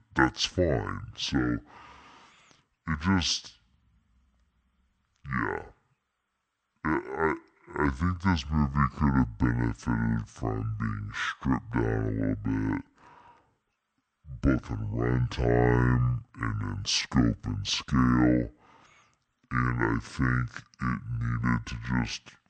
that's fine. So it just yeah, I I think this movie could have benefited from being stripped down a little bit, both in runtime and in scope and scale, and I think it needed to just.